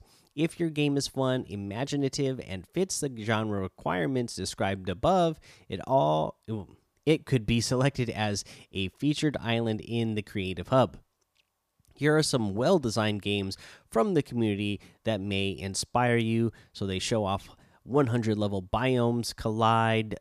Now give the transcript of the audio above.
If your game is fun, imaginative, and fits the genre requirements described above, it all it could be selected as a featured island in the Creative Hub. Here are some well-designed games from the community that may inspire you. So they show off. 100 level biomes collide